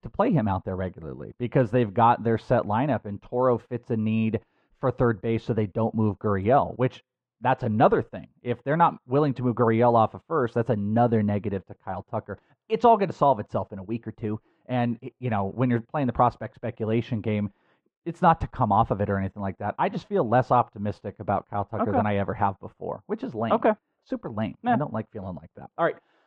To play him out there regularly because they've got their set lineup, and Toro fits a need for third base so they don't move Gurriel, which that's another thing. If they're not willing to move Gurriel off of first, that's another negative to Kyle Tucker. It's all going to solve itself in a week or two. And, you know, when you're playing the prospect speculation game, it's not to come off of it or anything like that. I just feel less optimistic about Kyle Tucker okay. than I ever have before, which is lame. Okay. Super lame. Nah. I don't like feeling like that. All right.